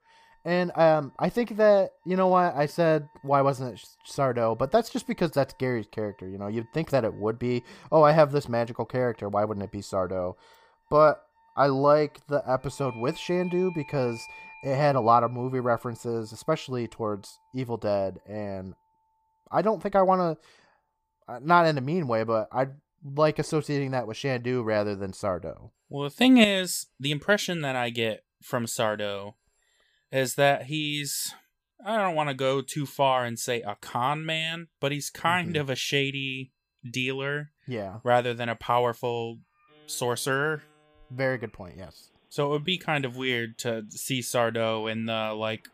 And um, I think that, you know what? I said, why wasn't it S- Sardo? But that's just because that's Gary's character. You know, you'd think that it would be, oh, I have this magical character. Why wouldn't it be Sardo? But I like the episode with Shandu because it had a lot of movie references, especially towards Evil Dead. And I don't think I want to, not in a mean way, but i like associating that with Shandu rather than Sardo. Well, the thing is, the impression that I get from Sardo is that he's I don't want to go too far and say a con man, but he's kind mm-hmm. of a shady dealer, yeah, rather than a powerful sorcerer. Very good point, yes. So it would be kind of weird to see Sardo in the like